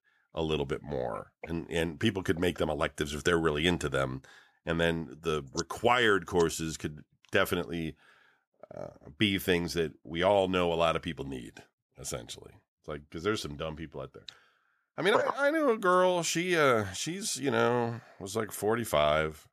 a little bit more, and and people could make them electives if they're really into them. And then the required courses could definitely uh, be things that we all know a lot of people need. Essentially, it's like because there's some dumb people out there. I mean, I, I know a girl, she uh she's, you know, was like forty-five,